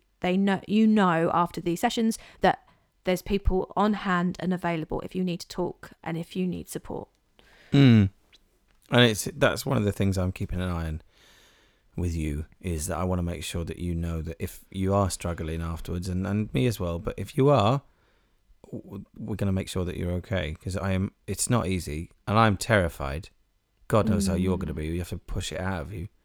They know you know after these sessions that there's people on hand and available if you need to talk and if you need support. Hmm. And it's that's one of the things I'm keeping an eye on with you is that I want to make sure that you know that if you are struggling afterwards and and me as well, but if you are, we're going to make sure that you're okay because I am. It's not easy, and I'm terrified god knows mm. how you're gonna be you have to push it out of you